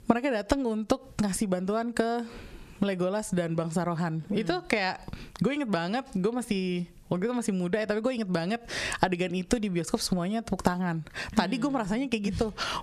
mereka datang untuk ngasih bantuan ke Legolas dan bangsa Rohan. Hmm. Itu kayak gue inget banget, gue masih Waktu itu masih muda ya, tapi gue inget banget adegan itu di bioskop semuanya tepuk tangan. Tadi gue hmm. merasanya kayak gitu,